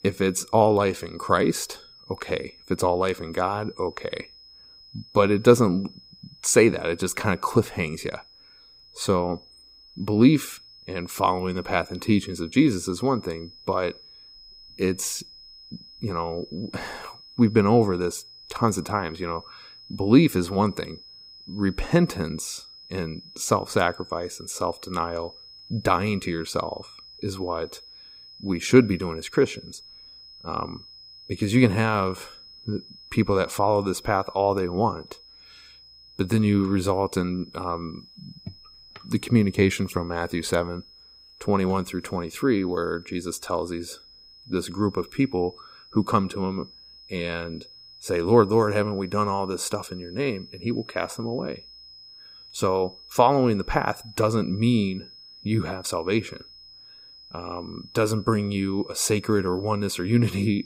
if it's all life in Christ okay if it's all life in God okay but it doesn't say that it just kind of cliffhangs you so belief and following the path and teachings of Jesus is one thing but it's you know we've been over this tons of times you know belief is one thing repentance and self-sacrifice and self-denial dying to yourself is what we should be doing as christians um, because you can have the people that follow this path all they want but then you result in um, the communication from matthew 7 21 through 23 where jesus tells these this group of people who come to him and say lord lord haven't we done all this stuff in your name and he will cast them away so following the path doesn't mean you have salvation um, doesn't bring you a sacred or oneness or unity